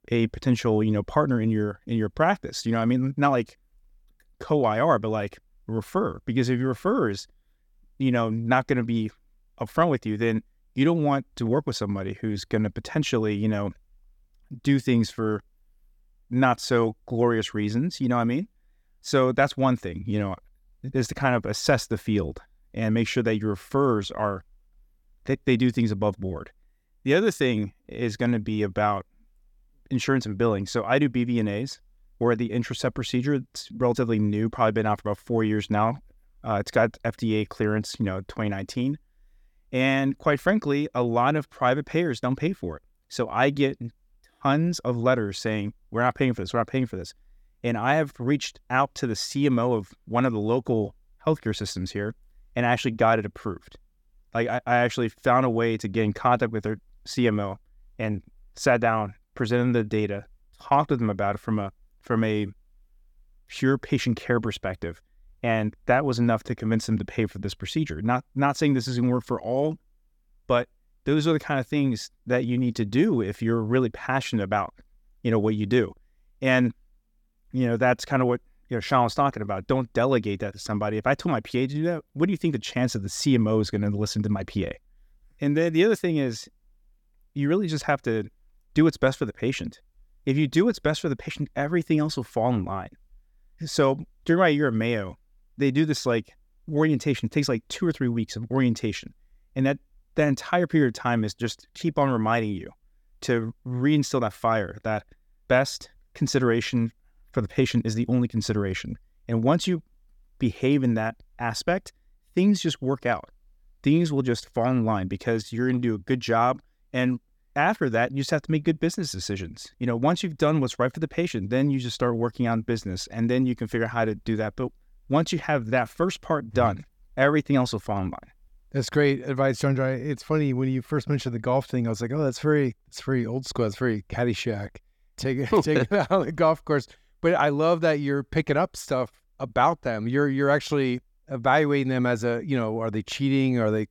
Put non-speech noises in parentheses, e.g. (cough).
a potential, you know, partner in your, in your practice, you know I mean? Not like co-IR, but like refer, because if your refers, you know, not going to be upfront with you, then you don't want to work with somebody who's going to potentially, you know, do things for not so glorious reasons, you know what I mean? So that's one thing, you know, is to kind of assess the field and make sure that your referrers are, that they do things above board. The other thing is going to be about, Insurance and billing. So I do BVNAs or the intracept procedure. It's relatively new, probably been out for about four years now. Uh, It's got FDA clearance, you know, 2019. And quite frankly, a lot of private payers don't pay for it. So I get tons of letters saying, we're not paying for this. We're not paying for this. And I have reached out to the CMO of one of the local healthcare systems here and actually got it approved. Like I actually found a way to get in contact with their CMO and sat down. Presented the data, talked to them about it from a from a pure patient care perspective, and that was enough to convince them to pay for this procedure. Not not saying this isn't work for all, but those are the kind of things that you need to do if you're really passionate about you know what you do, and you know that's kind of what you know Sean was talking about. Don't delegate that to somebody. If I told my PA to do that, what do you think the chance of the CMO is going to listen to my PA? And then the other thing is, you really just have to. Do what's best for the patient. If you do what's best for the patient, everything else will fall in line. So during my year at Mayo, they do this like orientation. It takes like two or three weeks of orientation. And that that entire period of time is just keep on reminding you to reinstill that fire, that best consideration for the patient is the only consideration. And once you behave in that aspect, things just work out. Things will just fall in line because you're gonna do a good job and after that, you just have to make good business decisions. You know, once you've done what's right for the patient, then you just start working on business and then you can figure out how to do that. But once you have that first part done, right. everything else will fall in line. That's great advice, John. It's funny. When you first mentioned the golf thing, I was like, Oh, that's very, it's very old school. It's very shack, take, it, (laughs) take it out on the golf course. But I love that you're picking up stuff about them. You're, you're actually evaluating them as a, you know, are they cheating? Are they,